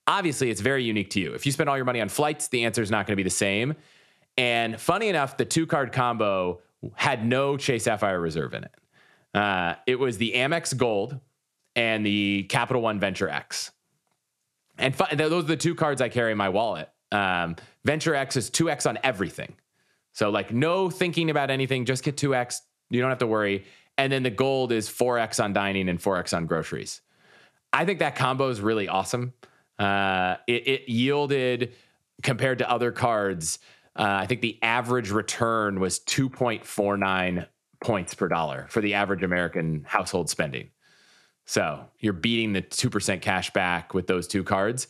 obviously it's very unique to you. If you spend all your money on flights, the answer is not going to be the same. And funny enough, the two card combo had no Chase Sapphire reserve in it. Uh, it was the Amex Gold and the Capital One Venture X. And fu- those are the two cards I carry in my wallet. Um, Venture X is 2X on everything. So, like, no thinking about anything, just get 2X. You don't have to worry. And then the gold is 4X on dining and 4X on groceries. I think that combo is really awesome. Uh, it, it yielded compared to other cards. Uh, i think the average return was 2.49 points per dollar for the average american household spending so you're beating the 2% cash back with those two cards